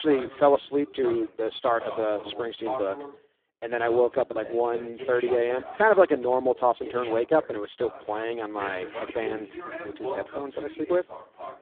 fell asleep to the start of the Springsteen book. And then I woke up at like 1.30 a.m. Kind of like a normal toss and turn wake up, and it was still playing on my headband Bluetooth headphones that I sleep with.